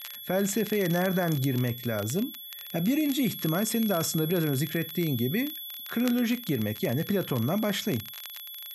Felsefeye nereden girmek lazım? Ya birinci ihtimal senin de aslında biraz önce zikrettiğin gibi kronolojik girmek. Yani Platon'dan başlayın.